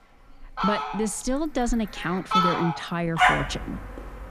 But this still doesn't account for their entire fortune.